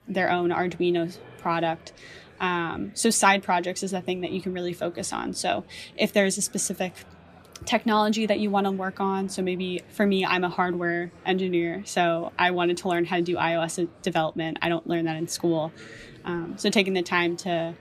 their own Arduino product. Um, so, side projects is a thing that you can really focus on. So, if there's a specific technology that you want to work on, so maybe for me, I'm a hardware engineer. So, I wanted to learn how to do iOS development. I don't learn that in school. Um, so taking the time to